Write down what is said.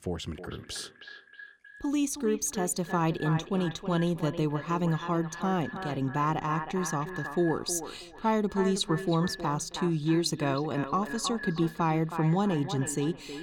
groups. Police groups testified in 2020 that they were having a hard time getting bad actors off the force. Prior to police reforms passed two years ago, an officer could be fired from one agency